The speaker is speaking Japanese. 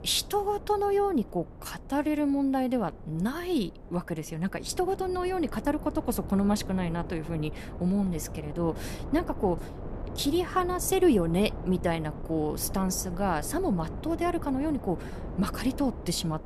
人事のようにこう語れる問題ではないわけですよ。なんか人事のように語ることこそ好ましくないなというふうに思うんですけれど、なんかこう、切り離せるよねみたいなこうスタンスがさも真っ当であるかのようにこうまかり通ってしま